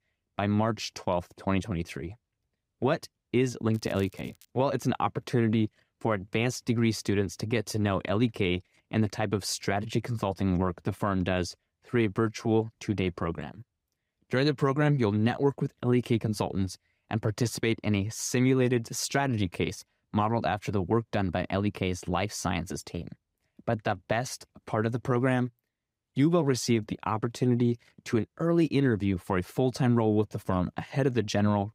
by March 12, 2023. What is Link to LEK? Well, it's an opportunity for advanced degree students to get to know LEK and the type of strategy consulting work the firm does through a virtual two day program. During the program, you'll network with LEK consultants and participate in a simulated strategy case. Modeled after the work done by LEK's life sciences team. But the best part of the program, you will receive the opportunity to an early interview for a full time role with the firm ahead of the general